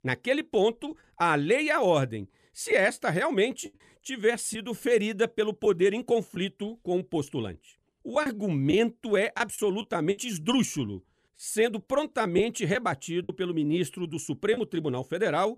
Naquele ponto, a lei e a ordem, se esta realmente tiver sido ferida pelo poder em conflito com o postulante. O argumento é absolutamente esdrúxulo, sendo prontamente rebatido pelo ministro do Supremo Tribunal Federal,